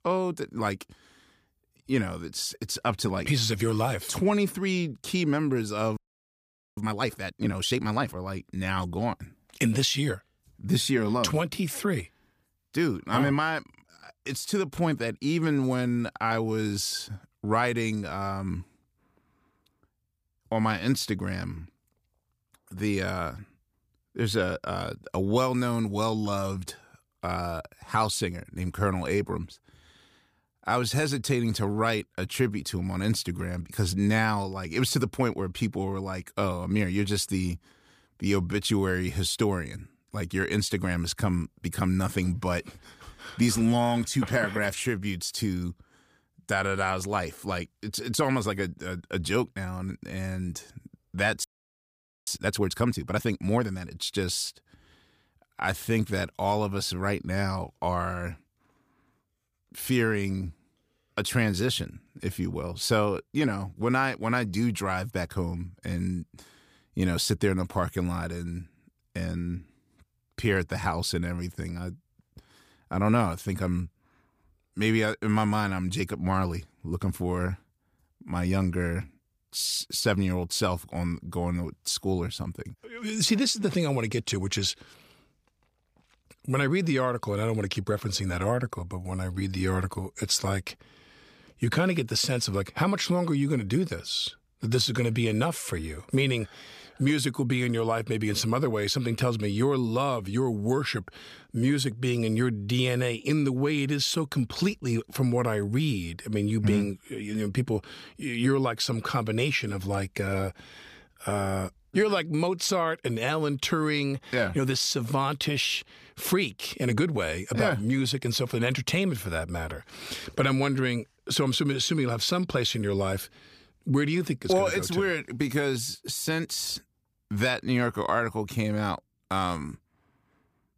oh di-. like you know it's it's up to like pieces of your life 23 key members of my life that you know shaped my life are like now gone in this year this year alone 23 dude huh? i mean my it's to the point that even when i was writing um on my Instagram, the uh, there's a a, a well known, well loved uh, house singer named Colonel Abrams. I was hesitating to write a tribute to him on Instagram because now, like, it was to the point where people were like, "Oh, Amir, you're just the the obituary historian. Like, your Instagram has come become nothing but these long two paragraph tributes to." Da da da's life, like it's it's almost like a a, a joke now, and, and that's that's where it's come to. But I think more than that, it's just I think that all of us right now are fearing a transition, if you will. So you know, when I when I do drive back home and you know sit there in the parking lot and and peer at the house and everything, I I don't know. I think I'm. Maybe in my mind I'm Jacob Marley, looking for my younger seven year old self on going to school or something. See, this is the thing I want to get to, which is when I read the article, and I don't want to keep referencing that article. But when I read the article, it's like you kind of get the sense of like, how much longer are you going to do this? That this is going to be enough for you, meaning music will be in your life maybe in some other way. something tells me your love, your worship, music being in your dna in the way it is so completely from what i read. i mean, you being, mm-hmm. you know, people, you're like some combination of like, uh, uh, you're like mozart and alan turing, yeah. you know, this savantish freak in a good way about yeah. music and so forth and entertainment for that matter. but i'm wondering, so i'm assuming, assuming you'll have some place in your life. where do you think it's well, going go to be? it's weird because since that New Yorker article came out. Um,